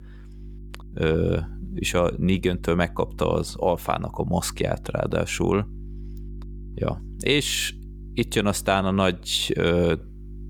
és a Nigöntől megkapta az alfának a moszkját ráadásul. Ja, és itt jön aztán a nagy,